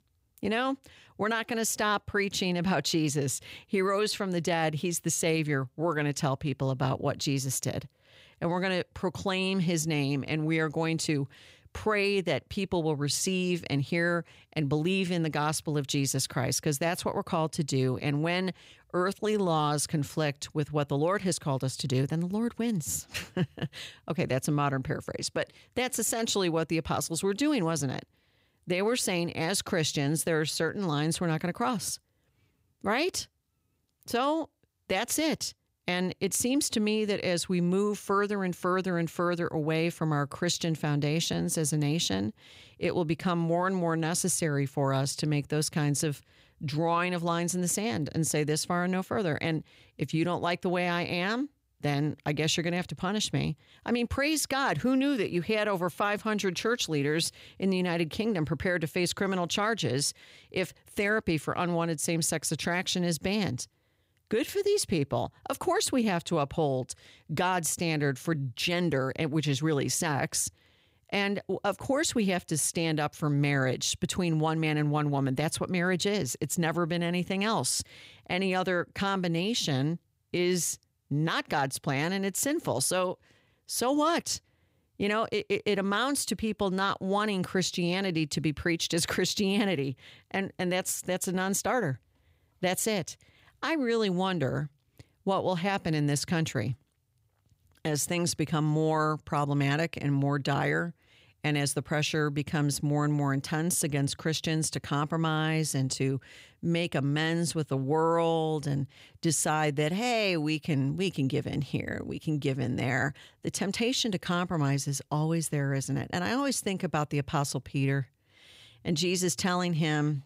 You know, we're not gonna stop preaching about Jesus. He rose from the dead, he's the savior. We're gonna tell people about what Jesus did. And we're gonna proclaim his name, and we are going to Pray that people will receive and hear and believe in the gospel of Jesus Christ, because that's what we're called to do. And when earthly laws conflict with what the Lord has called us to do, then the Lord wins. okay, that's a modern paraphrase, but that's essentially what the apostles were doing, wasn't it? They were saying, as Christians, there are certain lines we're not going to cross, right? So that's it. And it seems to me that as we move further and further and further away from our Christian foundations as a nation, it will become more and more necessary for us to make those kinds of drawing of lines in the sand and say this far and no further. And if you don't like the way I am, then I guess you're going to have to punish me. I mean, praise God, who knew that you had over 500 church leaders in the United Kingdom prepared to face criminal charges if therapy for unwanted same sex attraction is banned? Good for these people. Of course, we have to uphold God's standard for gender, which is really sex, and of course, we have to stand up for marriage between one man and one woman. That's what marriage is. It's never been anything else. Any other combination is not God's plan, and it's sinful. So, so what? You know, it, it, it amounts to people not wanting Christianity to be preached as Christianity, and and that's that's a non-starter. That's it. I really wonder what will happen in this country as things become more problematic and more dire, and as the pressure becomes more and more intense against Christians to compromise and to make amends with the world and decide that, hey, we can, we can give in here, we can give in there. The temptation to compromise is always there, isn't it? And I always think about the Apostle Peter. And Jesus telling him,